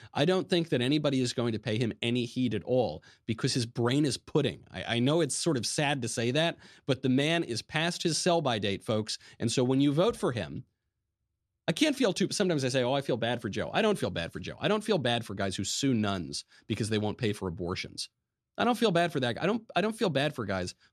I don't think that anybody is going to pay him any heed at all because his brain is pudding. I, I know it's sort of sad to say that, but the man is past his sell-by date, folks. And so when you vote for him, I can't feel too. Sometimes I say, "Oh, I feel bad for Joe." I don't feel bad for Joe. I don't feel bad for guys who sue nuns because they won't pay for abortions. I don't feel bad for that. I don't, I don't feel bad for guys